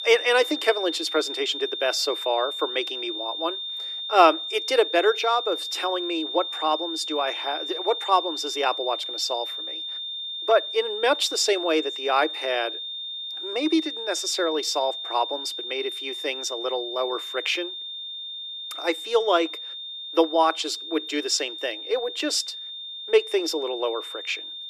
and, and I think Kevin Lynch's presentation did the best so far for making me want one. Um, it did a better job of telling me what problems do I have, th- what problems is the Apple Watch going to solve for me? But in much the same way that the iPad maybe didn't necessarily solve problems, but made a few things a little lower friction. I feel like the watches would do the same thing it would just make things a little lower friction